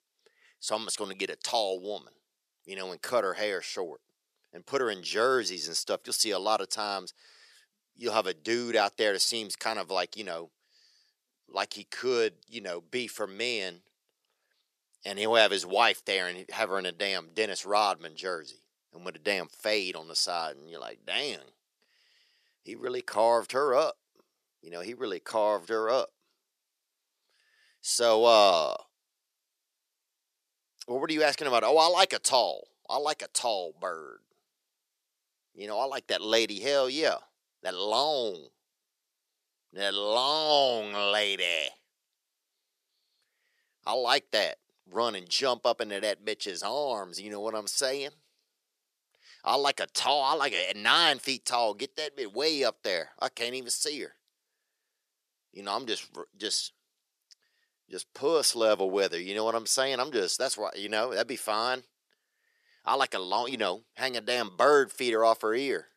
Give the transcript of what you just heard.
So I'm just going to get a tall woman, you know, and cut her hair short. And put her in jerseys and stuff. You'll see a lot of times you'll have a dude out there that seems kind of like, you know, like he could, you know, be for men. And he'll have his wife there and have her in a damn Dennis Rodman jersey. And with a damn fade on the side. And you're like, damn. He really carved her up. You know, he really carved her up. So, uh what are you asking about? Oh, I like a tall. I like a tall bird. You know, I like that lady. Hell yeah. That long, that long lady. I like that. Run and jump up into that bitch's arms. You know what I'm saying? I like a tall, I like a nine feet tall. Get that bitch way up there. I can't even see her. You know, I'm just, just, just puss level with her. You know what I'm saying? I'm just, that's why, you know, that'd be fine. I like a long, you know, hang a damn bird feeder off her ear.